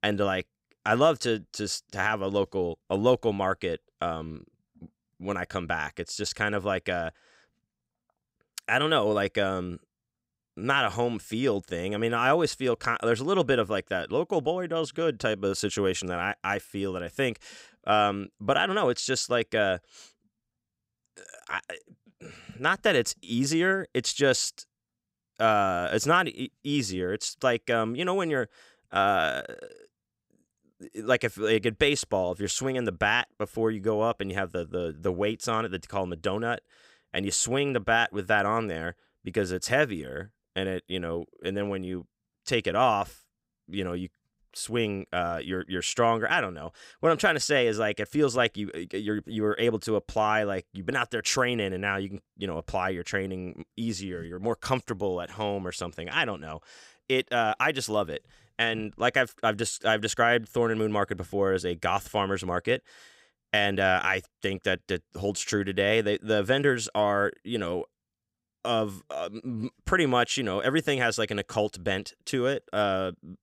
and to like i love to just to, to have a local a local market um when i come back it's just kind of like a I don't know like um not a home field thing I mean I always feel con- there's a little bit of like that local boy does good type of situation that i, I feel that I think um but I don't know it's just like uh I- not that it's easier it's just uh it's not e- easier it's like um you know when you're uh like if a like good baseball if you're swinging the bat before you go up and you have the the the weights on it that you call them a donut and you swing the bat with that on there because it's heavier. And it, you know, and then when you take it off, you know, you swing uh you're, you're stronger. I don't know. What I'm trying to say is like it feels like you you're you were able to apply like you've been out there training and now you can, you know, apply your training easier. You're more comfortable at home or something. I don't know. It uh, I just love it. And like I've I've just I've described Thorn and Moon Market before as a goth farmer's market. And uh, I think that it holds true today. The the vendors are, you know of um, pretty much you know everything has like an occult bent to it